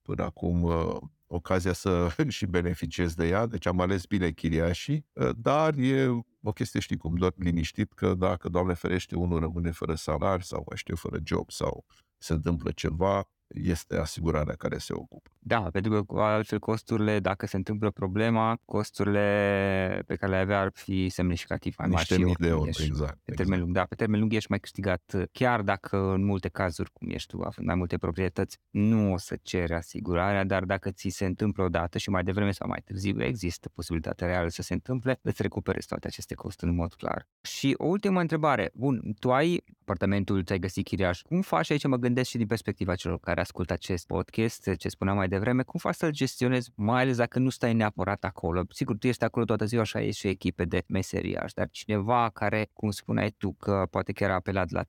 până acum ocazia să și beneficiez de ea, deci am ales bine chiriașii, dar e o chestie, știi cum, doar liniștit că dacă, Doamne ferește, unul rămâne fără salari sau, știi, fără job sau se întâmplă ceva, este asigurarea care se ocupă. Da, pentru că, cu altfel, costurile, dacă se întâmplă problema, costurile pe care le-avea ar fi semnificativ mai mari. Pe termen lung, exact. Pe exact. termen lung, da, pe termen lung ești mai câștigat, chiar dacă în multe cazuri, cum ești tu, având mai multe proprietăți, nu o să ceri asigurarea, dar dacă ți se întâmplă odată și mai devreme sau mai târziu, există posibilitatea reală să se întâmple, îți recuperezi toate aceste costuri în mod clar. Și o ultimă întrebare. Bun, tu ai apartamentul, ți ai găsit chiriaș. Cum faci aici? Mă gândesc și din perspectiva celor care ascultă acest podcast, ce spuneam mai de vreme, cum faci să-l gestionezi, mai ales dacă nu stai neapărat acolo. Sigur, tu ești acolo toată ziua, și e și o echipe de meseria, dar cineva care, cum spuneai tu, că poate chiar a apelat la